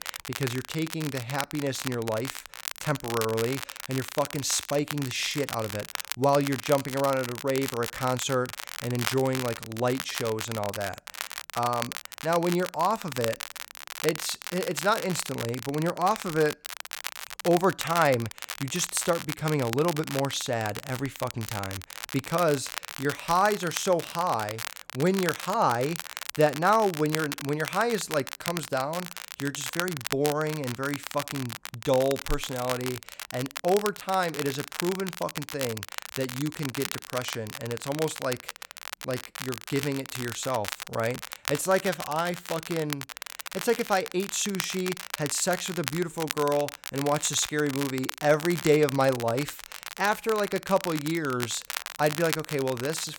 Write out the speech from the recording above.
Because you're taking the happiness in your life temporarily, and you're fucking spiking the shit out of it while you're jumping around at a rave or a concert and enjoying like light shows and all that. Um, now, when you're off of it, it's it's not instantly, but when you're off of it over time you just start becoming a little bit more sad every fucking time because your highs are so high when you're high that now when you when your high is like comes down you're just very boring and very fucking dull personality and over time it is a proven fucking thing that you can get depression and it's almost like like you're giving it to yourself right it's like if i fucking it's like if i ate sushi had sex with a beautiful girl and watched a scary movie every day of my life after like a couple of years i'd be like okay well this is